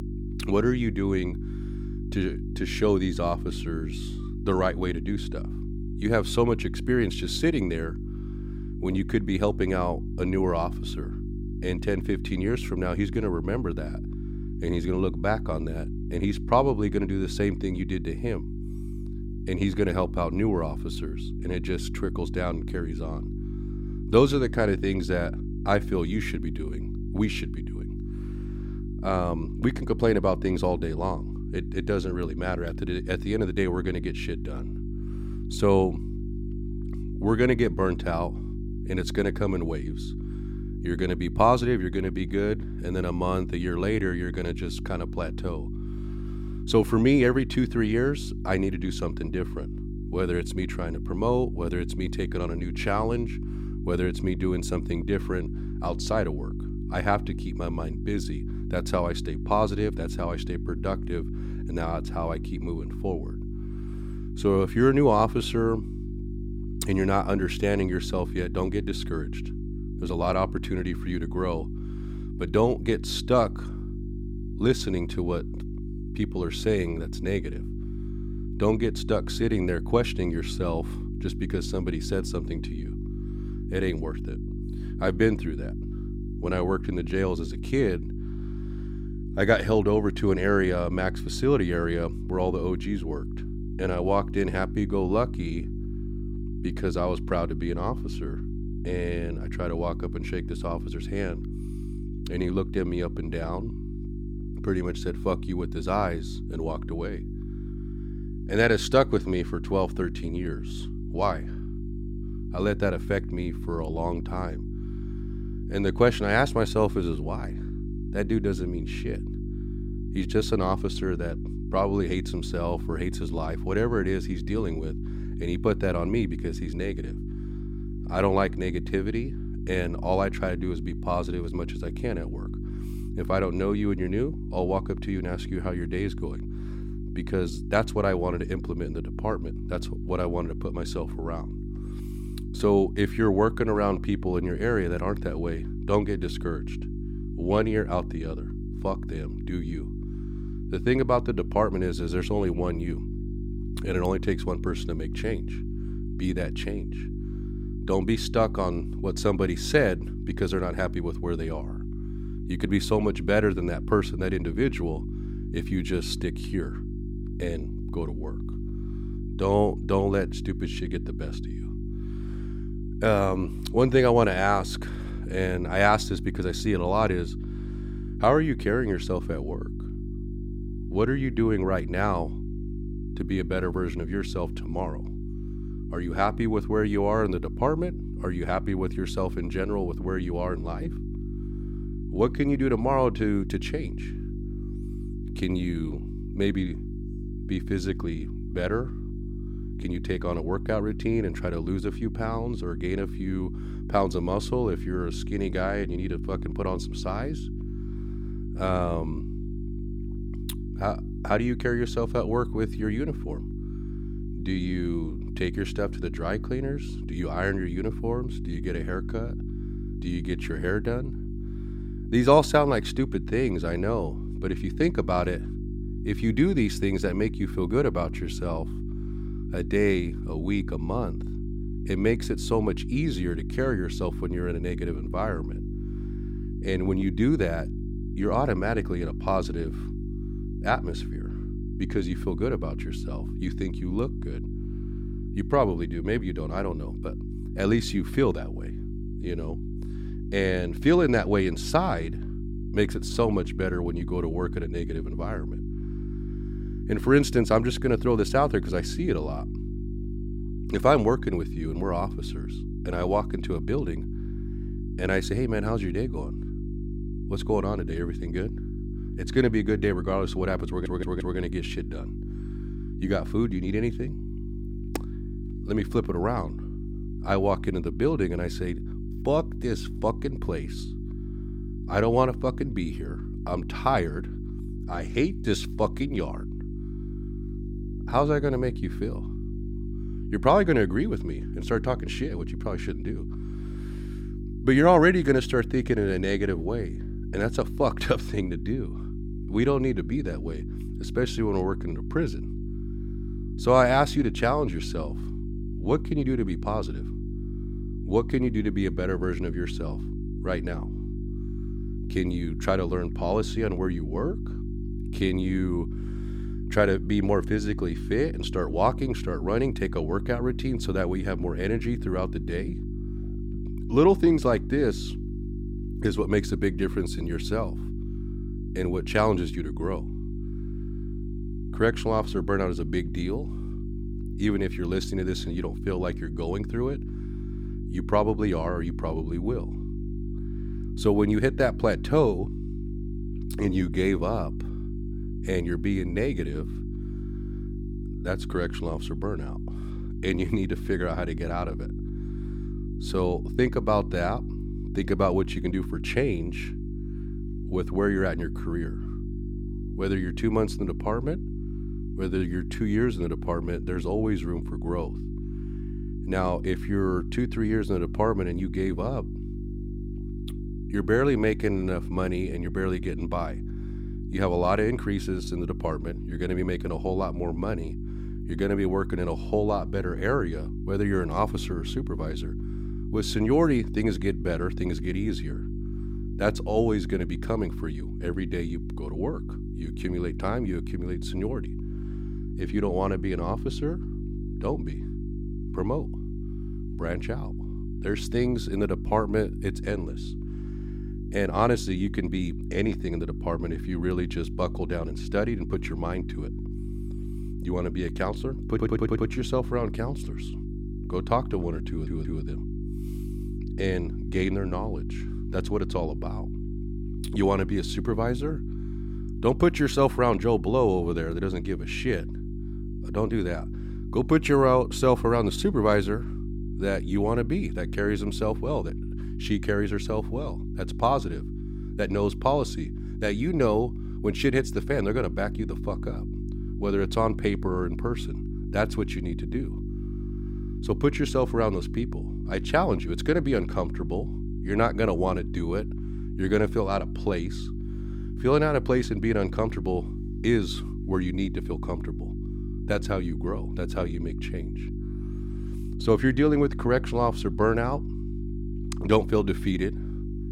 What are you doing to to show these officers the right way to do stuff? You have so much experience just sitting there when you could be helping out a newer officer. And 10, 15 years from now, he's going to remember that and he's going to look back on that. And he's probably going to do the same thing you did to him. And he's going to help out newer officers. And it just trickles down and carries on. Those are the kind of things that. I feel you should be doing, we should be doing. Um, we can complain about things all day long. It, it doesn't really matter. At the, at the end of the day, we're gonna get shit done. So, we're gonna get burnt out and it's gonna come in waves. You're gonna be positive, you're gonna be good, and then a month, a year later, you're gonna just kind of plateau. So, for me, every two, three years, I need to do something different, whether it's me trying to promote, whether it's me taking on a new challenge. Whether it's me doing something different outside of work, I have to keep my mind busy. That's how I stay positive. That's how I stay productive. And that's how I keep moving forward. So if you're a new officer and you're not understanding yourself yet, don't get discouraged. There's a lot of opportunity for you to grow, but don't get stuck listening to what people are saying that's negative. Don't get stuck sitting there questioning yourself just because somebody said something to you. It ain't worth it. I've been through that. When I worked in the jails as a kid, I got held over to an area, a max facility area, where all the OGs worked. And I walked in happy go lucky because I was proud to be an officer. And I tried to walk up and shake this officer's hand. And he looked at me up and down, pretty much said, fuck you, with his eyes, and walked away. And that has stuck with me for 12, 13 years. Why? I let that affect me for a long time. And the question I ask myself is is why? That dude doesn't mean shit. He's just an officer that probably hates himself or hates his life, whatever it is he's dealing with. And he put that on me because he's negative. I don't like negativity and all I try to do is be positive as much as I can at work. If I don't know you and you're new, I'll walk up to you and ask you how your day is going. Because that's what I wanted to implement in the department. That's what I wanted to put myself around. So if you're working around people in your area that aren't that way, don't get discouraged. One ear out the other. Fuck them. Do you. The thing about the department is, is there's only one you. And it only takes one person to make change. Be that change. Don't be stuck on what somebody said because they're not happy with where they are. You could be so much better than that person, that individual, if you just stick here and go to work. Don't don't let stupid shit get the best of you. Um, one thing I want to ask, and I ask this because I see it a lot, is how are you carrying yourself at work? What are you doing right now to be a better version of yourself tomorrow? Are you happy with where you are in the department? Are you happy with yourself in general with where you are in life? What can you do tomorrow to, to change? Can you maybe be physically better? Can you take on a workout routine and try to lose a few pounds or gain a few pounds of muscle if you're a skinny guy and you need to fucking put on some size? Um, how, how do you carry yourself at work with your uniform? Do you take your stuff to the dry cleaners? Do you iron your uniforms? Do you get a haircut? Do you get your hair done? These all sound like stupid things, I know. But if you think about it, if you do these things that make you feel good about yourself, a day, a week, a month, it makes it so much easier to carry yourself when you're in a negative environment. And when you do that, you're automatically in a positive atmosphere because you feel good about yourself. You think you look good. You probably do. Maybe you don't. I don't know. But at least you feel that way, you know? And feeling that way inside makes it so much better when you go to work in a negative environment. And for instance, I'm just going to throw this out there because I see it a lot. If I'm working with you and we're officers and I walk into a building and I say, hey man, how's your day going? What's going on today? Everything good? It's going to be a good day regardless of what happens. We're going to get shit done. You got food? Do you need anything? Let me flip it around. I walk into the building and I say, fuck this fucking place. I don't want to fucking be here. I'm tired. I hate this fucking yard. How's that going to make you feel? You're probably going to agree with me and start talking shit, which you probably shouldn't do. But you're already going to start thinking in a negative way. And that's a fucked up thing to do. We don't need to be that way, especially when we're working in a prison. So I ask you to challenge yourself what can you do to be positive? What can you do to be a better version of yourself right now? Can you try to learn policy on where you work? Can you. Try to be more physically fit and start walking, start running, take a workout routine so that way you have more energy throughout the day. Little things like this is what makes a big difference in yourself and what challenges you to grow. Correctional officer burnout is a big deal. Even if you're listening to this and you don't feel like you're going through it, you probably are or you probably will. So when you hit that plateau and you gave up, and you're being negative, that's correctional officer burnout. And you need to figure out how to get out of it. So think about that. Think about what you can do for change with where you're at in your career. Whether you're two months in the department, whether you're two years in the department, there's always room for growth. Now, if you're two, three years in the department and you gave up, you're barely making enough money and you're barely getting by. You have a lot of increases in the department. You're going to be making a whole lot more money. You're going to be working in a whole lot better area, whether you're an officer or supervisor. With seniority, things get better, things get easier. That's always going to be coming for you every day you go to work. You accumulate time, you accumulate seniority. If you don't want to be an officer, don't be. Promote, branch out. There's things in the department, it's endless. And honestly, you can be anything in the department if you really just buckle down and study and put your mind to it. You want to be a counselor? Put yourself around counselors. Go talk to one or two of them and gain their knowledge. That's what it's all about. You want to be a supervisor? Don't put yourself around Joe Blow over there that doesn't give a shit. Don't do that. Go put yourself around the supervisor that you want to be, that carries himself well, that she carries herself well. That's positive. That knows policy, that you know when shit hits the fan, they're gonna back you the fuck up, whether it's on paper or in person. That's what you need to do. So put yourself around those people. I challenge you, it's gonna be uncomfortable. You're not gonna wanna do it, you're gonna feel out of place. Feeling out of place and being uncomfortable is where you need to feel comfortable. That's how you grow, that's how you make change. So if you're dealing with correctional officer burnout, don't feel defeated.